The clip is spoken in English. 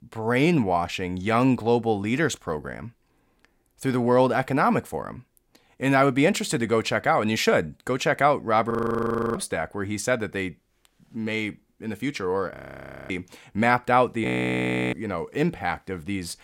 brainwashing young global leaders program through the World Economic Forum, and I would be interested to go check out. And you should go check out Robert Substack where he said that they may in the future or already mapped out the you know impact of these